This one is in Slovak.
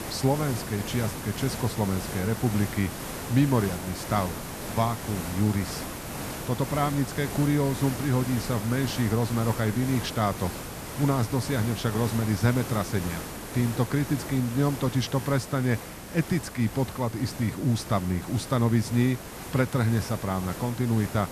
v slovenskej čiastke Československej republiky mimoriadný stav Vákum Juris. Toto právnické kuriózum prihodí sa v menších rozmeroch aj v iných štátoch. U nás dosiahne však rozmery zemetrasenia. Týmto kritickým dňom totiž to prestane etický podklad istých ústavných ustanovizní, pretrhne sa právna kontinuita,